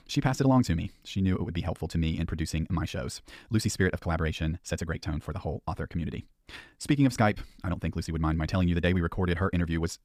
she passed it along to me. She knew it would be helpful to me in producing my shows. Lucy's spirit of collaboration sets a great tone for the whole author community. Speaking of Skype, I don't think Lucy would mind my telling you the day we recorded her interview was